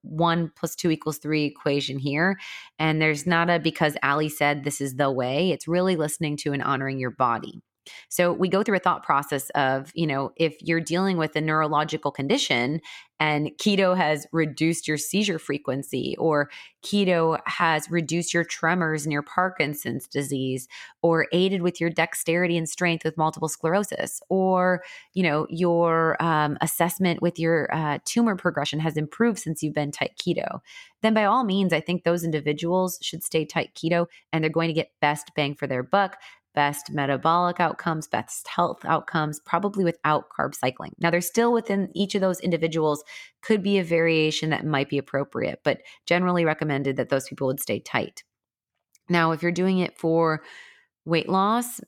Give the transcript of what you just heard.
one plus two equals three equation here and there's not a because ali said this is the way it's really listening to and honoring your body so we go through a thought process of you know if you're dealing with a neurological condition and keto has reduced your seizure frequency, or keto has reduced your tremors near Parkinson's disease, or aided with your dexterity and strength with multiple sclerosis, or you know your um, assessment with your uh, tumor progression has improved since you've been tight keto. Then, by all means, I think those individuals should stay tight keto and they're going to get best bang for their buck best metabolic outcomes best health outcomes probably without carb cycling now there's still within each of those individuals could be a variation that might be appropriate but generally recommended that those people would stay tight now if you're doing it for weight loss